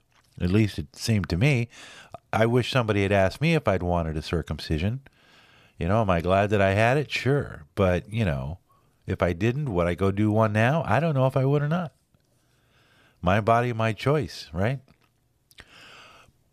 At least it seemed to me. I wish somebody had asked me if I'd wanted a circumcision. You know, am I glad that I had it? Sure. But, you know, if I didn't, would I go do one now? I don't know if I would or not. My body, my choice, right?